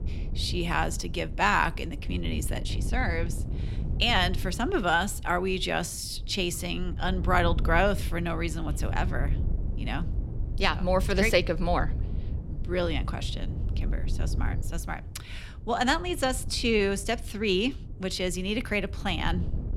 she has to give back in the communities that she serves and for some of us are we just chasing unbridled growth for no reason whatsoever you know yeah so, more for the great. sake of more brilliant question kimber so smart so smart well and that leads us to step 3 which is you need to create a plan